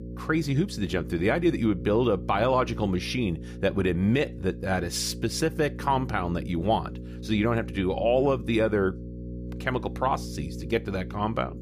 crazy hoops to jump through. The idea that you would build a biological machine that would emit that that a specific compound that you want, so you don't have to do all of the other chemical processes to get to that compound.